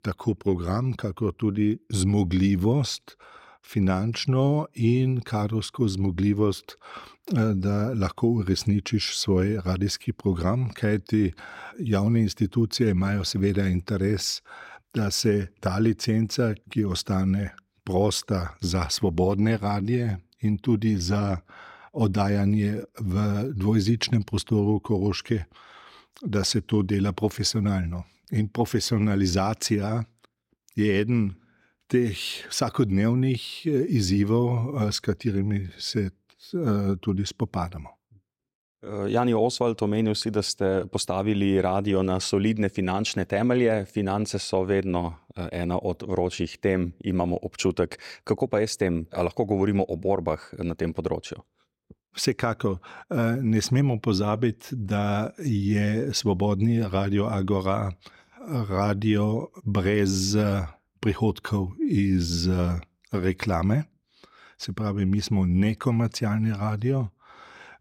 tako program, kot tudi zmogljivost. Finančno in kadrovsko zmogljivost, da lahko uresničiš svoj radijski program, kajti javne institucije imajo seveda interes, da se ta licenca, ki ostane prosta za svobodne radije in tudi za oddajanje v dvojezičnem prostoru v Korovžki, da se to dela profesionalno. In profesionalizacija je en. Teh vsakodnevnih izzivov, s katerimi se tudi soopadamo. Za Janijo Osvaldo, meniš, da ste postavili radio na solidne finančne temelje. Finance so vedno ena od vročih tem, imamo občutek. Kako pa je s tem, da lahko govorimo o borbah na tem področju? Vsekakor. Ne smemo pozabiti, da je Svobodni radio, Agora, radio brez. Prihodkov iz reklame, se pravi, mi smo nekomercialni radio,